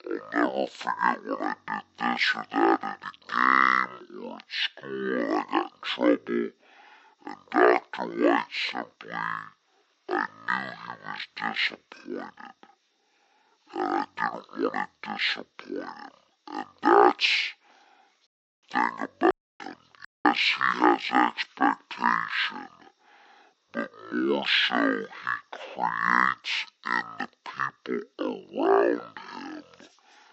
never forget when I did this or that at a game or at school and I got in trouble. And Dr. White simply i knew he was disappointed and i didn't want to disappoint him and that's thing about him yes he has expectation but more so he creates in the people around him